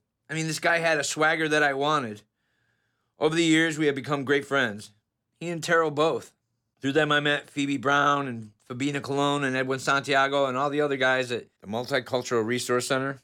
I mean, this guy had a swagger that I wanted. Over the years, we have become great friends. He and Terrell both. Through them, I met Phoebe Brown and Fabina Colon and Edwin Santiago and all the other guys at the Multicultural Resource Center.